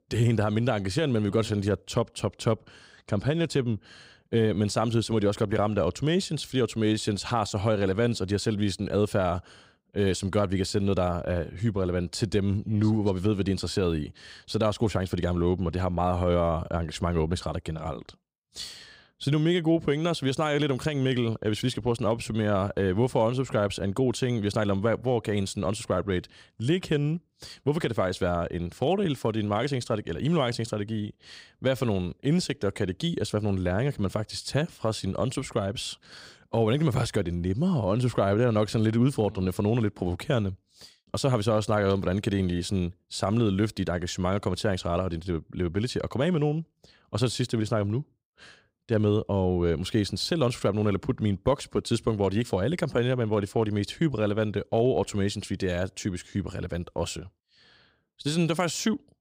det er en, der har mindre engageret, men vi vil godt sende de her top, top, top kampagner til dem. Men samtidig så må de også godt blive ramt af automations, fordi automations har så høj relevans, og de har selv vist en adfærd, som gør, at vi kan sende noget, der er hyperrelevant til dem nu, hvor vi ved, hvad de er interesseret i. Så der er også god chance for, at de gerne vil åbne, og det har meget højere engagement og åbningsretter generelt. Så det er nogle mega gode pointer, så vi har snakket lidt omkring Mikkel, hvis vi lige skal prøve sådan at opsummere, hvorfor unsubscribes er en god ting. Vi har snakket lidt om, hvor kan en sådan unsubscribe rate ligge henne? Hvorfor kan det faktisk være en fordel for din marketingstrategi eller e marketingstrategi? Hvad for nogle indsigter kan det give? Altså, hvad for nogle læringer kan man faktisk tage fra sine unsubscribes? Og hvordan kan man faktisk gøre det nemmere at unsubscribe? Det er nok sådan lidt udfordrende for nogle og lidt provokerende. Og så har vi så også snakket om, hvordan kan det egentlig sådan samlet løfte dit engagement og kommenteringsretter og din livability og komme af med nogen. Og så det sidste, vi snakker om nu, Dermed og øh, måske sådan selv unsubscribe nogen, eller put min boks på et tidspunkt, hvor de ikke får alle kampagner, men hvor de får de mest hyperrelevante, og automation fordi det er typisk hyperrelevant også. Så det er sådan, der faktisk syv